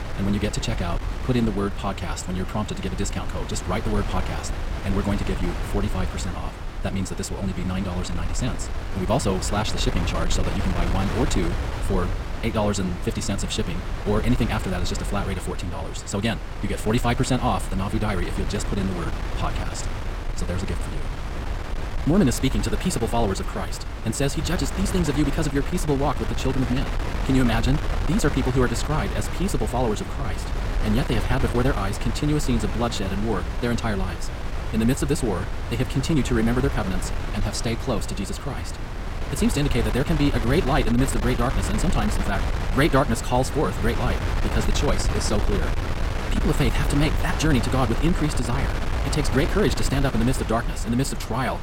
and when you get to checkout, put in the word podcast when you're prompted to give a discount code. Just write the word podcast, and we're going to give you 45% off. That means that this will only be $9.90. And we've also slashed the shipping charge so that you can buy one or two. For $8.50 of shipping, or anything after that is just a flat rate of $14. So, again, you get 45% off the Nauvoo Diary if you'll just put in the word podcast. So, there's a gift for you. Mormon is speaking to the peaceable followers of Christ and says he judges these things of you because of your peaceable walk with the children of men. Can you imagine? These are people who are described as peaceable followers of Christ, and yet they have had before their eyes continuous scenes of bloodshed and war their entire lives. In the midst of this war, they have continued to remember their covenants and have stayed close to Jesus Christ. It seems to indicate that there can be a great light in the midst of great darkness, and sometimes, in fact, Great darkness calls forth great light because the choice is so clear. People of faith have to make that journey to God with increased desire. It takes great courage to stand up in the midst of darkness, in the midst of trial,